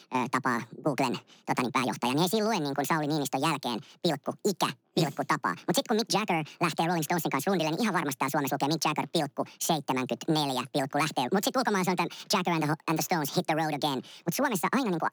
tapaa Googlen tota, niin pääjohtajan, niin ei siinä lue niin Sauli Niinistön jälkeen pilkku ikä pilkku tapaa. Mut sitten kun Mick Jagger lähtee Rolling Stonesin kanssa rundille, niin ihan varmasti täällä Suomessa lukee Mick Jagger pilkku 74 pilkku lähtee. Mut sitten ulkomailla se on tämä Jagger and the, and the Stones hit the road again. Mut Suomessa aina niinku,